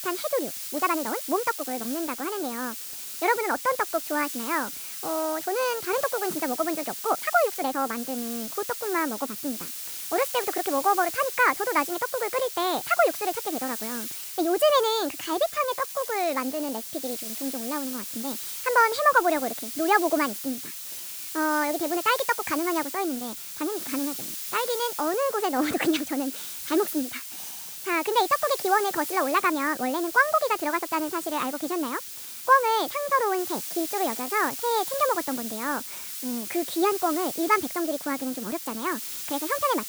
해조류, 모자반을 넣은 몸떡국을 먹는다고 하는데요. 여러분은 어떤 떡국 좋아하시나요? 어, 저는 다른 떡국은 진짜 먹어본 적이 없고, 사골 육수 내서 만드는 고그 떡국만 먹어봤습니다. 어렸을 때부터 그렇게 먹어버릇하니까 저도 나중에 떡국을 끓일 때 사골 육수를 찾게 되더라고요. 근데 요즘에는 그 갈비탕에 떡국을 만드는 레시피들이 조금 종종 올라오는 것 같은데 한번해 먹어보려고 이렇게 노려보고만 있습니다. 어, 여기 대본에 딸기 떡국 가능하냐고 써 있는데 당연히 가능하죠네. 딸기는 어느 곳에 넣어도 그냥 저는 잘 먹습니다. 자, 근데 이 떡국의 기원을 거슬러 올라가면 원래는 꽝 고기가 들어갔었다는 사실을 알고 계셨나요? 꽝을 상서로운 새 길조로 여겨서 새에 챙겨 먹었던 건데요. 오, 그 귀한 꽝을 일반 백성들이 구하기는 좀 어렵잖아요. 그래서 형편에